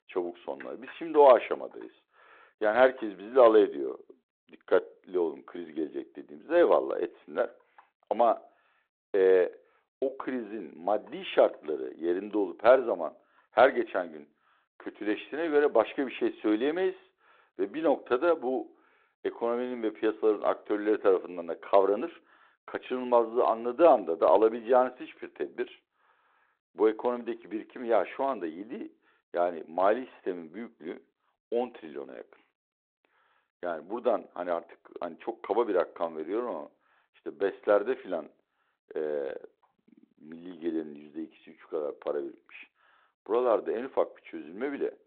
çabuk sonlar. Biz şimdi o aşamadayız. Yani herkes bizi de alay ediyor. Dikkatli olun kriz gelecek dediğimizde eyvallah etsinler. Ama e, o krizin maddi şartları yerinde olup her zaman her geçen gün kötüleştiğine göre başka bir şey söyleyemeyiz. Ve bir noktada bu ekonominin ve piyasaların aktörleri tarafından da kavranır kaçınılmazlığı anladığı anda da alabileceğiniz hiçbir tedbir bu ekonomideki birikim ya şu anda yedi... yani mali sistemin büyüklüğü 10 trilyona yakın. Yani buradan hani artık hani çok kaba bir rakam veriyorum ama işte BES'lerde filan e, milli gelirin yüzde ikisi 3'ü kadar para verilmiş. Buralarda en ufak bir çözülme bile